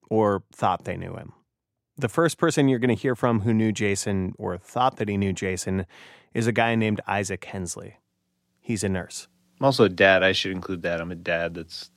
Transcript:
or thought they knew him. The first person you're going to hear from who knew Jason or thought that he knew Jason is a guy named Isaac Hensley. He's a nurse. I'm also a dad. I should include that. I'm a dad that